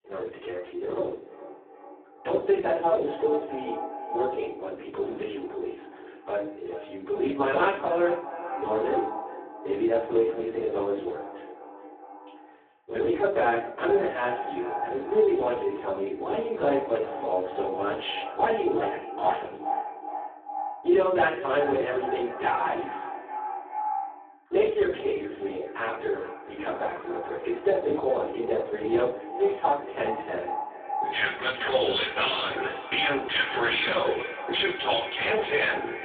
in order to guarantee their own don't think that's how it was supposed to be Working when people envision police. But if you believe my last caller, Norman, maybe that's the way policing has always worked. When we come back, I'm going to ask you, and I really want you to tell me, why do you guys like fall so much? Why do you like autumn? You know, that time when everything dies. Make your case to me after we come back from a break. It's Desmond Cole on In Depth Radio, News Talk 1010. Desmond Cole is on in death radio News Talk ten ten.